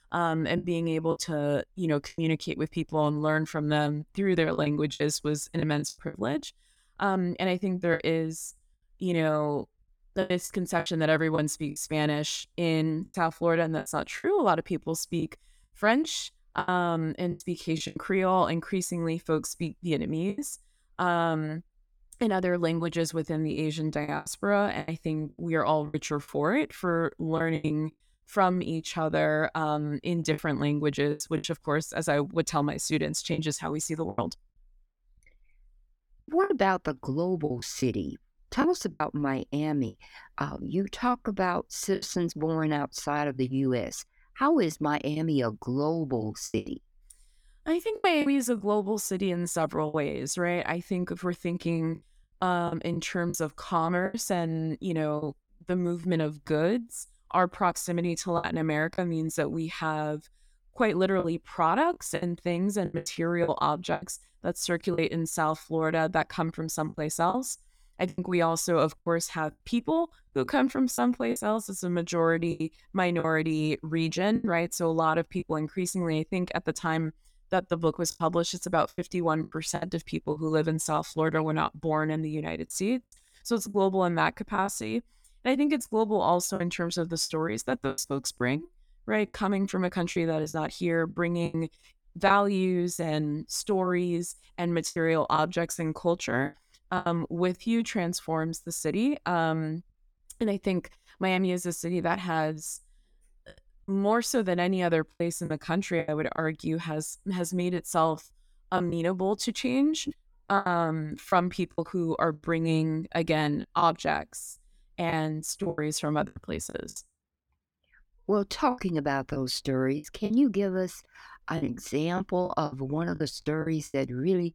um, and being able to you know communicate with people and learn from them through their languages was an immense privilege um, and I think there is, you know, the misconception that everyone speaks Spanish in South Florida, and that's not true. A lot of people speak French um, and speak Haitian Creole. Increasingly, folks speak Vietnamese um, and other languages within the Asian diaspora. And I think we are all richer for it, for learning from each other um, in different languages, which, of course, as I would tell my students, changes how we see the world. What about the global city? Tell us about Miami. Uh, you talk about citizens born outside of the U.S. How is Miami a global city? I think Miami is a global city in several ways, right? I think if we're thinking um, in terms of commerce and you know the movement of goods, our proximity to Latin America means that we have. Quite literally, products and things and material objects that circulate in South Florida that come from someplace else. I think we also, of course, have people who come from someplace else. It's a majority minority region, right? So, a lot of people increasingly, I think at the time that the book was published, it's about 51% of people who live in South Florida were not born in the United States. So, it's global in that capacity. And I think it's global also in terms of the stories that those folks bring. Right, coming from a country that is not here, bringing values and stories and material objects and culture um, with you transforms the city. Um, and I think Miami is a city that has, more so than any other place in the country, I would argue, has has made itself amenable to change um, from people who are bringing again objects and stories from other places. Well, talking about those stories, can you give us an example of one of the stories that really